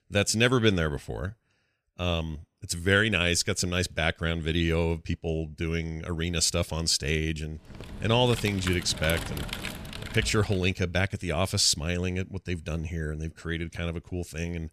that's never been there before um it's very nice got some nice background video of people doing arena stuff on stage and and all the things you'd expect and i picture holinka back at the office smiling at what they've done here and they've created kind of a cool thing and